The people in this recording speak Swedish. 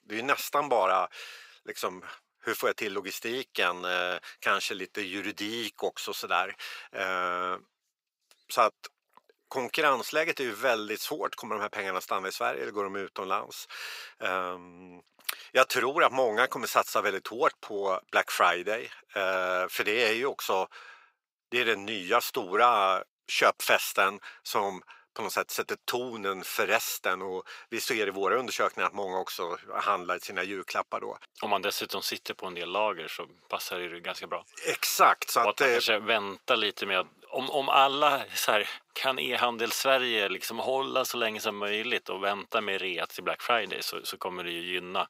det är nästan bara... Liksom, hur får jag till logistiken? Kanske lite juridik också. sådär. Så att Konkurrensläget är ju väldigt svårt. Kommer de här pengarna stanna i Sverige eller går de utomlands? Jag tror att många kommer satsa väldigt hårt på Black Friday. För det är ju också det är den nya stora köpfesten som... På något sätt sätter tonen för resten. vi ser i våra undersökningar att många också handlar i sina julklappar då. Om man dessutom sitter på en del lager så passar det ju ganska bra. Exakt! Så att att det... kanske vänta lite med... om, om alla så här, kan e-handelssverige handel liksom hålla så länge som möjligt och vänta med reat till Black Friday så, så kommer det ju gynna